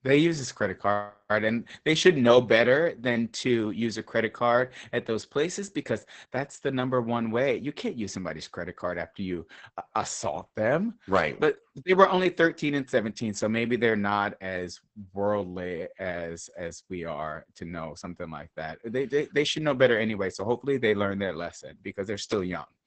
they use this credit card and they should know better than to use a credit card at those places because that's the number one way you can't use somebody's credit card after you a- assault them right but they were only 13 and 17 so maybe they're not as worldly as as we are to know something like that they they, they should know better anyway so hopefully they learn their lesson because they're still young